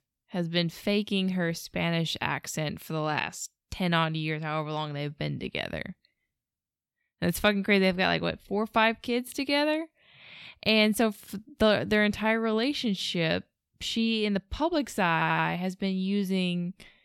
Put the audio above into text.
has been faking her spanish accent for the last 10 odd years, however long they've been together. And it's fucking crazy. They've got like, what, four or five kids together? And so f- the, their entire relationship, she in the public's eye has been using